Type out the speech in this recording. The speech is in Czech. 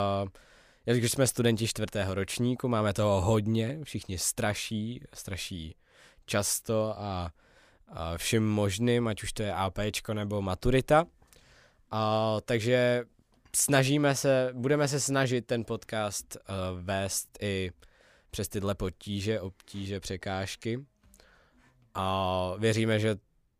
Uh, Jakož jsme studenti čtvrtého ročníku, máme toho hodně, všichni straší, straší často a všem možným, ať už to je AP nebo maturita a, takže snažíme se, budeme se snažit ten podcast a, vést i přes tyhle potíže obtíže, překážky a věříme, že